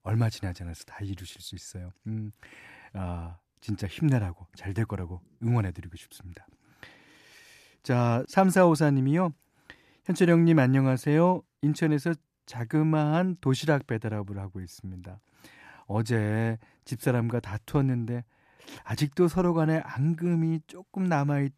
얼마 지나지 않아서 다 이루실 수 있어요. 음, 아, 진짜 힘내라고 잘될 거라고 응원해드리고 싶습니다. 자, 3, 4, 5사님이요. 현철형님 안녕하세요. 인천에서 자그마한 도시락 배달업을 하고 있습니다. 어제 집사람과 다투었는데, 아직도 서로 간에 앙금이 조금